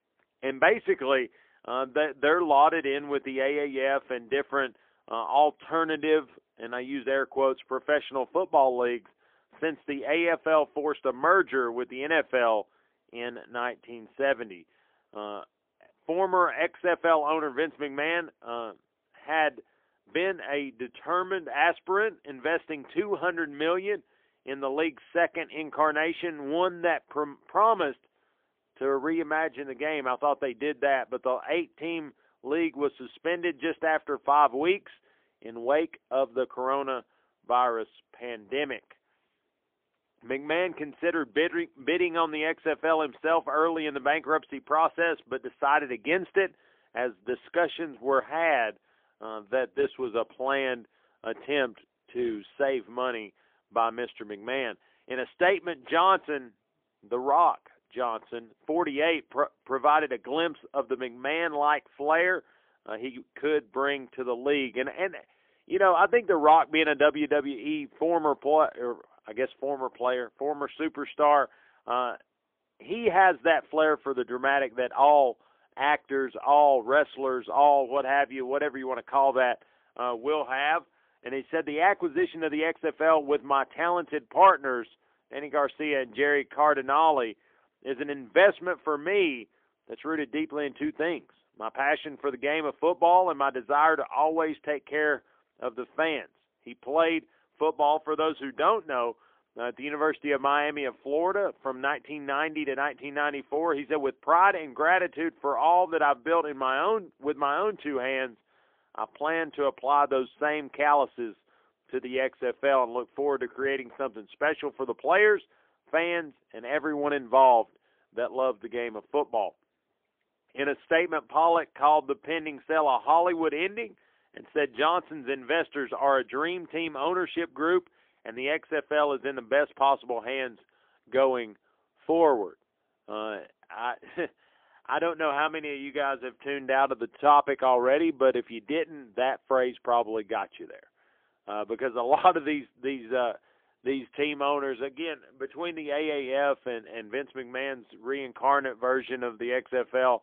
and basically, uh, they're lotted in with the aaf and different uh, alternative, and i use air quotes, professional football leagues since the afl forced a merger with the nfl in 1970. Uh, former xfl owner vince mcmahon, uh, had been a determined aspirant investing two hundred million in the league's second incarnation one that pr- promised to reimagine the game i thought they did that but the eight team league was suspended just after five weeks in wake of the coronavirus pandemic. mcmahon considered bidding on the xfl himself early in the bankruptcy process but decided against it as discussions were had. Uh, that this was a planned attempt to save money by Mr. McMahon. In a statement, Johnson, The Rock Johnson, 48, pro- provided a glimpse of the McMahon-like flair uh, he could bring to the league. And and you know, I think The Rock, being a WWE former player, I guess former player, former superstar, uh, he has that flair for the dramatic that all. Actors, all wrestlers, all what have you, whatever you want to call that, uh, will have. And he said the acquisition of the XFL with my talented partners, Danny Garcia and Jerry Cardinale, is an investment for me that's rooted deeply in two things my passion for the game of football and my desire to always take care of the fans. He played football for those who don't know. Now at the University of Miami of Florida, from 1990 to 1994, he said, with pride and gratitude for all that I've built in my own with my own two hands, I plan to apply those same calluses to the XFL and look forward to creating something special for the players, fans, and everyone involved that love the game of football. In a statement, Pollock called the pending sale a Hollywood ending and said Johnson's investors are a dream team ownership group and the XFL is in the best possible hands going forward. Uh, I I don't know how many of you guys have tuned out of the topic already, but if you didn't, that phrase probably got you there, uh, because a lot of these these uh, these team owners, again, between the AAF and and Vince McMahon's reincarnate version of the XFL,